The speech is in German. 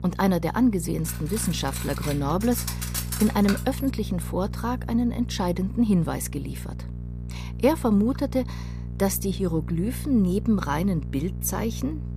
und einer der angesehensten Wissenschaftler Grenobles, in einem öffentlichen Vortrag einen entscheidenden Hinweis geliefert. Er vermutete, dass die Hieroglyphen neben reinen Bildzeichen